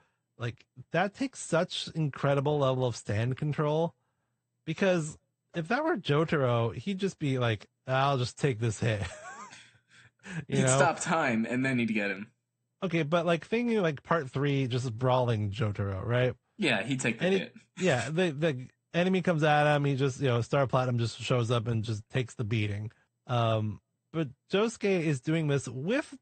like that takes such incredible level of stand control because if that were jotaro he'd just be like i'll just take this hit he would stop time and then he'd get him okay but like thinking like part three just brawling jotaro right yeah, he takes the hit. Yeah, the, the enemy comes at him. He just, you know, Star Platinum just shows up and just takes the beating. Um, But Josuke is doing this with